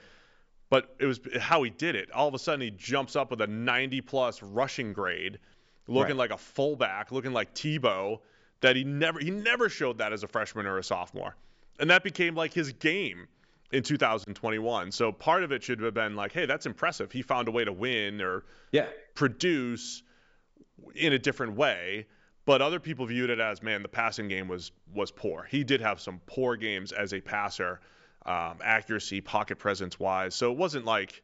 But it was how he did it. All of a sudden, he jumps up with a 90 plus rushing grade, looking right. like a fullback, looking like Tebow that he never he never showed that as a freshman or a sophomore, and that became like his game in 2021. So part of it should have been like, hey, that's impressive. He found a way to win or yeah. produce in a different way. But other people viewed it as, man, the passing game was, was poor. He did have some poor games as a passer, um, accuracy, pocket presence wise. So it wasn't like